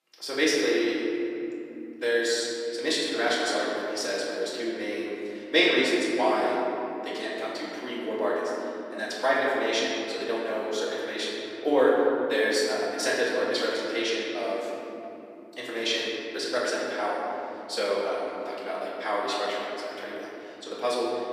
so basically, there's some issues with the rationalist argument. He says where there's two main, main reasons why they can't come to pre-war bargains, and that's private information. So they don't know certain information, or there's um, incentives or a misrepresentation of. Information res- representing power. So, um, talking about like power restructuring. Sorry, I'm turning down. So, the puzzle.